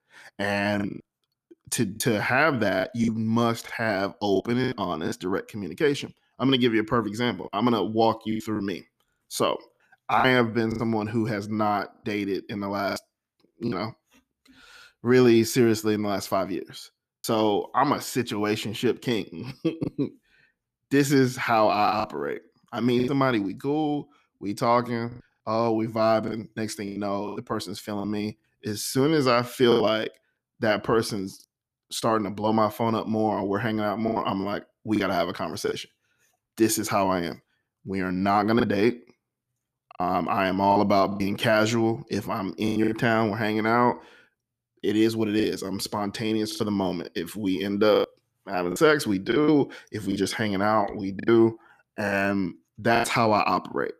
and to to have that you must have open and honest direct communication I'm going to give you a perfect example I'm gonna walk you through me so I have been someone who has not dated in the last you know really seriously in the last five years so I'm a situation ship king this is how I operate i mean somebody we go cool, we talking oh we vibing next thing you know the person's feeling me as soon as i feel like that person's starting to blow my phone up more or we're hanging out more i'm like we gotta have a conversation this is how i am we are not gonna date um, i am all about being casual if i'm in your town we're hanging out it is what it is i'm spontaneous for the moment if we end up having sex we do if we just hanging out we do and that's how i operate